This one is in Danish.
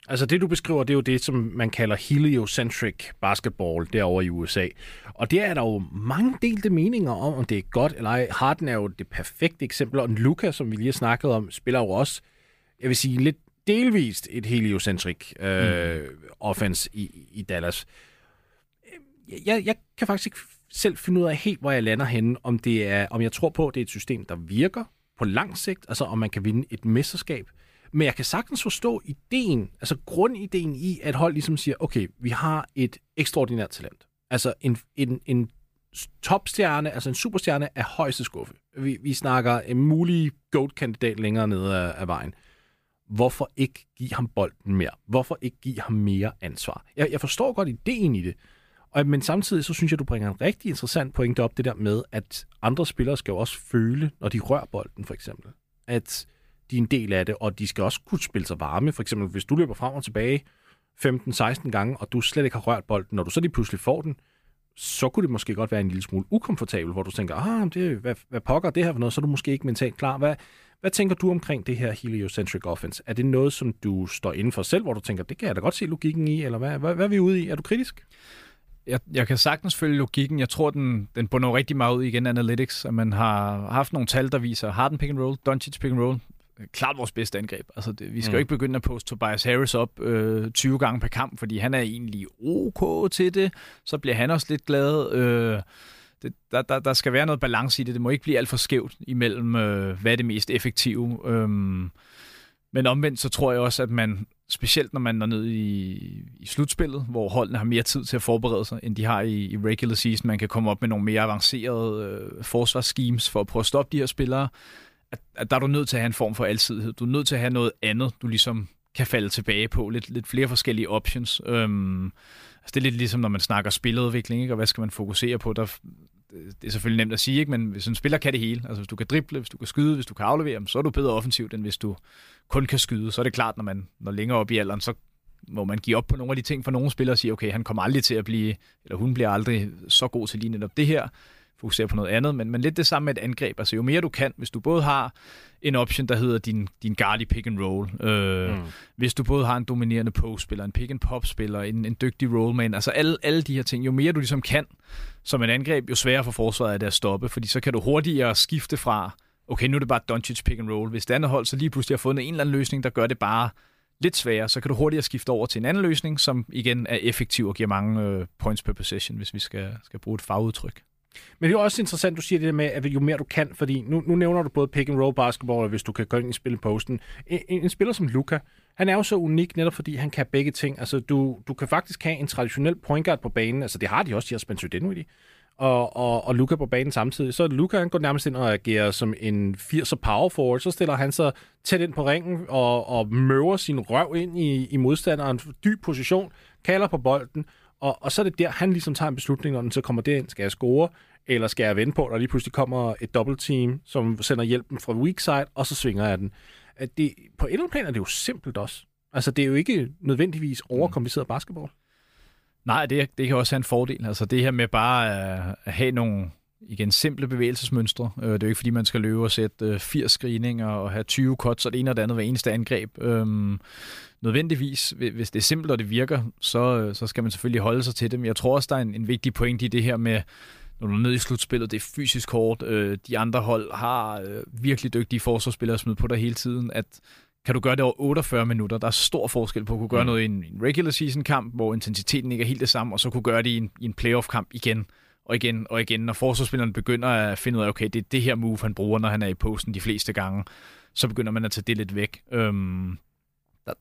Altså det du beskriver, det er jo det, som man kalder heliocentric basketball derovre i USA. Og der er der jo mange delte meninger om, om det er godt eller ej. Harden er jo det perfekte eksempel, og en Luca, som vi lige har snakket om, spiller jo også, jeg vil sige lidt delvist, et heliocentric øh, mm. offense i, i Dallas. Jeg, jeg kan faktisk ikke selv finde ud af helt, hvor jeg lander henne, om det er, om jeg tror på, at det er et system, der virker på lang sigt, altså om man kan vinde et mesterskab. Men jeg kan sagtens forstå ideen, altså grundideen i, at hold ligesom siger, okay, vi har et ekstraordinært talent. Altså en, en, en topstjerne, altså en superstjerne af højeste skuffe. Vi, vi, snakker en mulig god kandidat længere nede af, vejen. Hvorfor ikke give ham bolden mere? Hvorfor ikke give ham mere ansvar? Jeg, jeg, forstår godt ideen i det, men samtidig så synes jeg, du bringer en rigtig interessant pointe op, det der med, at andre spillere skal jo også føle, når de rører bolden for eksempel, at de er en del af det, og de skal også kunne spille sig varme. For eksempel, hvis du løber frem og tilbage 15-16 gange, og du slet ikke har rørt bolden, når du så lige pludselig får den, så kunne det måske godt være en lille smule ukomfortabel, hvor du tænker, ah, det er, hvad, hvad pokker det her for noget, så er du måske ikke mentalt klar. Hvad, hvad tænker du omkring det her heliocentric offense? Er det noget, som du står inden for selv, hvor du tænker, det kan jeg da godt se logikken i, eller hvad, hvad, hvad er vi ude i? Er du kritisk? Jeg, jeg, kan sagtens følge logikken. Jeg tror, den, den bunder rigtig meget ud i igen, analytics, at man har haft nogle tal, der viser, har den pick and roll, pick and roll, Klart vores bedste angreb. Altså det, vi skal mm. jo ikke begynde at poste Tobias Harris op øh, 20 gange per kamp, fordi han er egentlig ok til det. Så bliver han også lidt glad. Øh, det, der, der, der skal være noget balance i det. Det må ikke blive alt for skævt imellem, øh, hvad er det mest effektive. Øh, men omvendt så tror jeg også, at man, specielt når man er nede i, i slutspillet, hvor holdene har mere tid til at forberede sig, end de har i, i regular season. Man kan komme op med nogle mere avancerede øh, forsvarsschemes for at prøve at stoppe de her spillere. At, at, der er du nødt til at have en form for alsidighed. Du er nødt til at have noget andet, du ligesom kan falde tilbage på. Lidt, lidt flere forskellige options. Øhm, altså det er lidt ligesom, når man snakker spiludvikling, og hvad skal man fokusere på? Der, det er selvfølgelig nemt at sige, ikke? men hvis en spiller kan det hele. Altså hvis du kan drible, hvis du kan skyde, hvis du kan aflevere, så er du bedre offensivt, end hvis du kun kan skyde. Så er det klart, når man når længere op i alderen, så må man give op på nogle af de ting for nogle spillere og siger, okay, han kommer aldrig til at blive, eller hun bliver aldrig så god til lige netop det her fokusere på noget andet, men, men, lidt det samme med et angreb. Altså jo mere du kan, hvis du både har en option, der hedder din, din pick and roll, øh, mm. hvis du både har en dominerende postspiller, en pick and pop spiller, en, en dygtig rollman, altså alle, alle de her ting, jo mere du ligesom kan som et angreb, jo sværere for forsvaret det at stoppe, fordi så kan du hurtigere skifte fra, okay, nu er det bare Dungeons pick and roll, hvis det andet hold, så lige pludselig har fundet en eller anden løsning, der gør det bare lidt sværere, så kan du hurtigere skifte over til en anden løsning, som igen er effektiv og giver mange øh, points per possession, hvis vi skal, skal bruge et fagudtryk. Men det er jo også interessant, du siger det der med, at jo mere du kan, fordi nu, nu nævner du både pick and roll basketball, og hvis du kan gå ind i spillet på en, en, en, spiller som Luca, han er jo så unik, netop fordi han kan begge ting. Altså, du, du kan faktisk have en traditionel point guard på banen. Altså, det har de også, de har spændt i really. og, og, og, Luca på banen samtidig. Så Luca han går nærmest ind og agerer som en 80 power forward. Så stiller han sig tæt ind på ringen og, og, møver sin røv ind i, i modstanderen. Dyb position, kalder på bolden. Og, og så er det der, han ligesom tager en beslutning, og så kommer det ind, skal jeg score, eller skal jeg vende på, når lige pludselig kommer et double team, som sender hjælpen fra weak side og så svinger jeg den. At det, på eller anden plan er det jo simpelt også. Altså det er jo ikke nødvendigvis overkompliceret basketball. Nej, det, det kan også have en fordel. Altså det her med bare at uh, have nogle igen, simple bevægelsesmønstre. Det er jo ikke, fordi man skal løbe og sætte 80 øh, screeninger og have 20 cuts, så det ene og det andet hver eneste angreb. Øhm, nødvendigvis, hvis det er simpelt og det virker, så, øh, så skal man selvfølgelig holde sig til det. Men jeg tror også, der er en, en vigtig point i det her med, når du er nede i slutspillet, det er fysisk hårdt. Øh, de andre hold har øh, virkelig dygtige forsvarsspillere smidt på dig hele tiden, at kan du gøre det over 48 minutter? Der er stor forskel på at kunne gøre noget i en, en regular season-kamp, hvor intensiteten ikke er helt det samme, og så kunne gøre det i en, i en playoff-kamp igen. Og igen, og igen, når forsvarsspilleren begynder at finde ud af, okay, det er det her move, han bruger, når han er i posen de fleste gange, så begynder man at tage det lidt væk. Øhm, der,